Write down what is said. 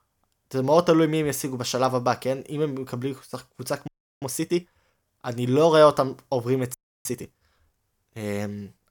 זה מאוד תלוי מי הם ישיגו בשלב הבא, כן? אם הם מקבלים קבוצה, קבוצה כמו סיטי, אני לא רואה אותם עוברים את סיטי.